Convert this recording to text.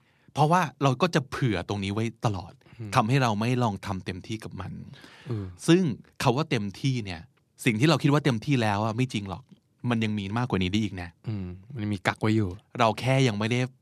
เพราะว่าเราก็จะเผื่อตรงนี้ไว้ตลอดออทาให้เราไม่ลองทําเต็มที่กับมันออซึ่งคาว่าเต็มที่เนี่ยสิ่งที่เราคิดว่าเต็มที่แล้วอะไม่จริงหรอกมันยังมีมากกว่านี้ได้อีกนะอมันมีกักไว้อยู่เราแค่ยังไม่ได้เ